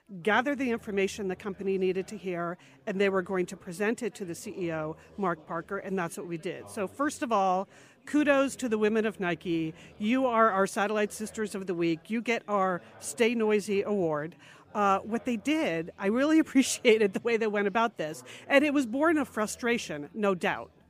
gather the information the company needed to hear, and they were going to present it to the CEO, Mark Parker. And that's what we did. So, first of all, kudos to the women of Nike. You are our satellite sisters of the week. You get our Stay Noisy award. Uh, what they did, I really appreciated the way they went about this. And it was born of frustration, no doubt.